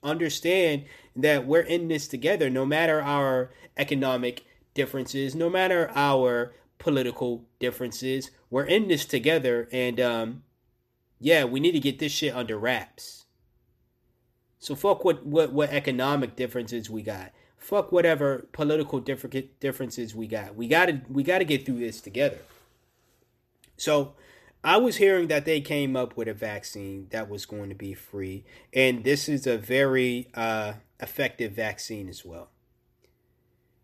understand that we're in this together, no matter our economic differences, no matter our political differences. We're in this together. And um, yeah, we need to get this shit under wraps. So fuck what, what, what economic differences we got fuck whatever political differences we got we got to we got to get through this together so i was hearing that they came up with a vaccine that was going to be free and this is a very uh, effective vaccine as well